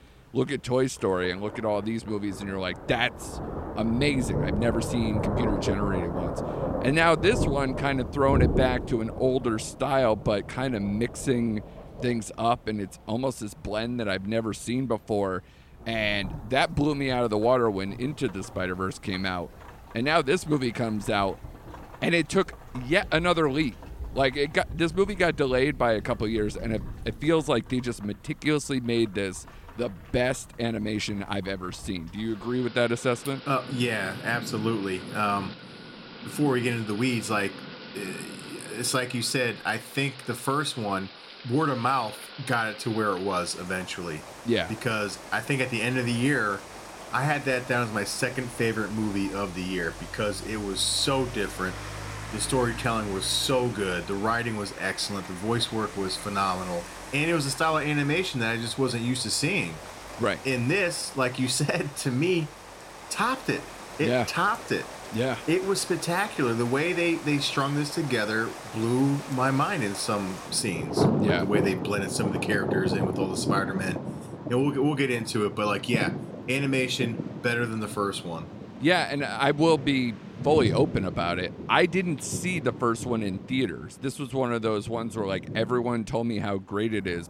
look at toy story and look at all these movies and you're like that's amazing i've never seen computer generated ones and now this one kind of throwing it back to an older style but kind of mixing things up and it's almost this blend that i've never seen before and that blew me out of the water when into the spider-verse came out and now this movie comes out and it took yet another leap like it got this movie got delayed by a couple of years, and it, it feels like they just meticulously made this the best animation I've ever seen. Do you agree with that assessment? Uh, yeah, absolutely. Um, before we get into the weeds, like it's like you said, I think the first one word of mouth got it to where it was eventually. Yeah, because I think at the end of the year, I had that down as my second favorite movie of the year because it was so different. The storytelling was so good. The writing was excellent. The voice work was phenomenal. And it was a style of animation that I just wasn't used to seeing. Right. And this, like you said, to me, topped it. It yeah. topped it. Yeah. It was spectacular. The way they they strung this together blew my mind in some scenes. With yeah. The way they blended some of the characters in with all the Spider-Man. And we'll, we'll get into it. But, like, yeah, animation better than the first one. Yeah. And I will be. Fully open about it. I didn't see the first one in theaters. This was one of those ones where, like, everyone told me how great it is,